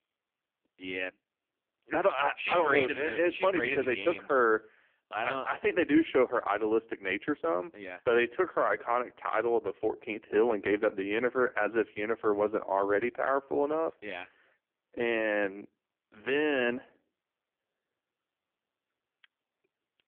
I, yeah. I don't, I, she's I don't great know. in this. It's she's funny great because in the they games. took her. I, don't, I think they do show her idolistic nature some. Yeah. But they took her iconic title of the 14th Hill and gave that to Unifer as if Unifer wasn't already powerful enough. Yeah. And then